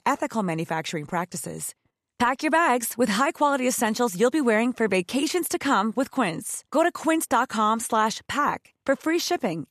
ethical manufacturing practices. Pack your bags with high-quality essentials you'll be wearing for vacations to come with Quince. Go to quince.com slash pack for free shipping